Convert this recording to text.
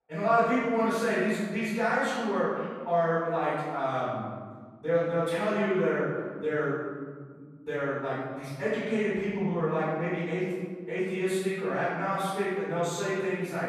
and a lot of people want to say these these guys who are are like um, they'll they'll tell you they they're they're like these educated people who are like maybe eighth. Atheistic or agnostic, and they'll say things